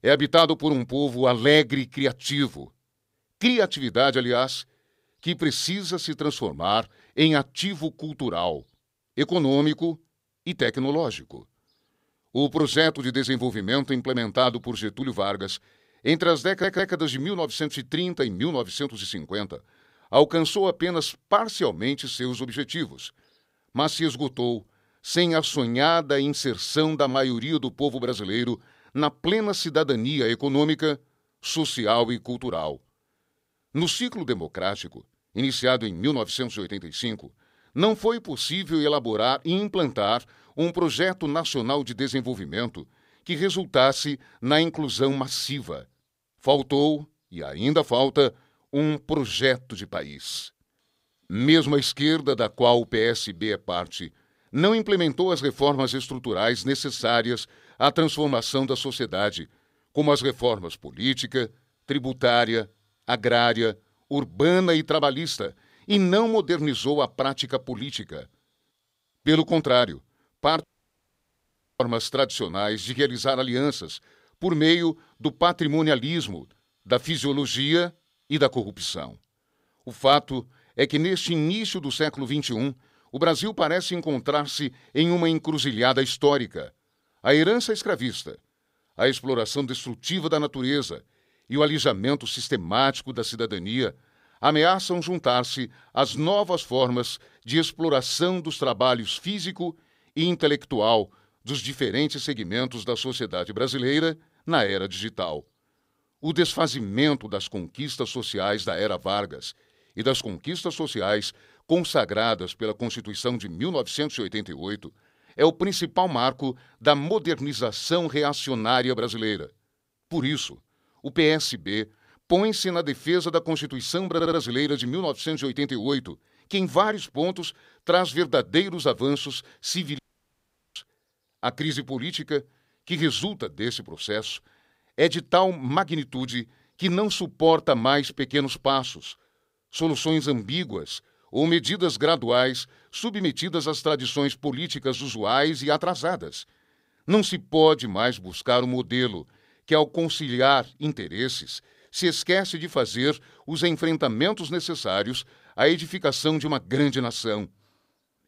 é habitado por um povo alegre e criativo. Criatividade, aliás, que precisa se transformar em ativo cultural, econômico e tecnológico. O projeto de desenvolvimento implementado por Getúlio Vargas entre as décadas de 1930 e 1950 alcançou apenas parcialmente seus objetivos, mas se esgotou sem a sonhada inserção da maioria do povo brasileiro. Na plena cidadania econômica, social e cultural. No ciclo democrático, iniciado em 1985, não foi possível elaborar e implantar um projeto nacional de desenvolvimento que resultasse na inclusão massiva. Faltou, e ainda falta, um projeto de país. Mesmo a esquerda, da qual o PSB é parte, não implementou as reformas estruturais necessárias. A transformação da sociedade, como as reformas política, tributária, agrária, urbana e trabalhista, e não modernizou a prática política. Pelo contrário, parte formas tradicionais de realizar alianças, por meio do patrimonialismo, da fisiologia e da corrupção. O fato é que neste início do século XXI, o Brasil parece encontrar-se em uma encruzilhada histórica. A herança escravista, a exploração destrutiva da natureza e o alijamento sistemático da cidadania ameaçam juntar-se às novas formas de exploração dos trabalhos físico e intelectual dos diferentes segmentos da sociedade brasileira na era digital. O desfazimento das conquistas sociais da Era Vargas e das conquistas sociais consagradas pela Constituição de 1988. É o principal marco da modernização reacionária brasileira. Por isso, o PSB põe-se na defesa da Constituição Brasileira de 1988, que, em vários pontos, traz verdadeiros avanços civilizatórios. A crise política que resulta desse processo é de tal magnitude que não suporta mais pequenos passos, soluções ambíguas ou medidas graduais submetidas às tradições políticas usuais e atrasadas não se pode mais buscar o um modelo que ao conciliar interesses se esquece de fazer os enfrentamentos necessários à edificação de uma grande nação